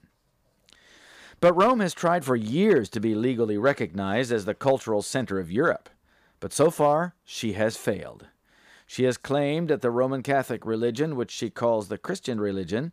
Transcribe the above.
But Rome has tried for years to be legally recognized as the cultural center of Europe, but so far she has failed. She has claimed that the Roman Catholic religion, which she calls the Christian religion,